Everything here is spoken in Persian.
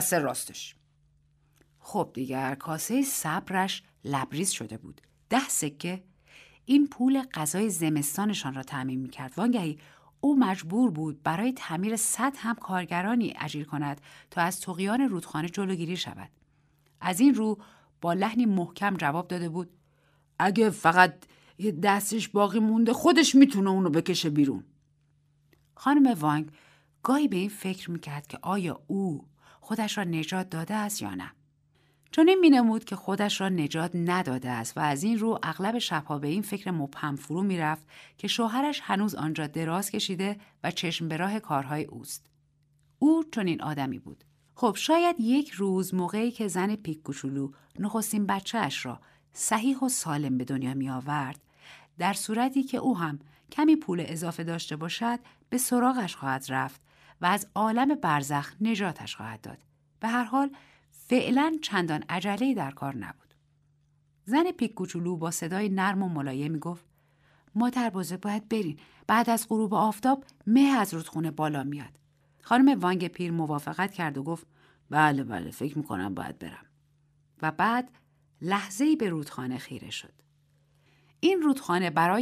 راستش خب دیگر کاسه صبرش لبریز شده بود ده سکه این پول غذای زمستانشان را تعمین میکرد وانگهی او مجبور بود برای تعمیر صد هم کارگرانی اجیر کند تا از تقیان رودخانه جلوگیری شود از این رو با لحنی محکم جواب داده بود اگه فقط دستش باقی مونده خودش میتونه اونو بکشه بیرون خانم وانگ گاهی به این فکر میکرد که آیا او خودش را نجات داده است یا نه؟ چون این مینمود که خودش را نجات نداده است و از این رو اغلب شبها به این فکر مبهم فرو میرفت که شوهرش هنوز آنجا دراز کشیده و چشم به راه کارهای اوست. او چون این آدمی بود. خب شاید یک روز موقعی که زن پیک کوچولو نخستین اش را صحیح و سالم به دنیا می آورد در صورتی که او هم کمی پول اضافه داشته باشد به سراغش خواهد رفت و از عالم برزخ نجاتش خواهد داد. به هر حال فعلا چندان عجله‌ای در کار نبود. زن پیک کوچولو با صدای نرم و ملایمی گفت ما در باید برین. بعد از غروب آفتاب مه از رودخونه بالا میاد. خانم وانگ پیر موافقت کرد و گفت: بله بله فکر میکنم باید برم. و بعد لحظه به رودخانه خیره شد. این رودخانه برای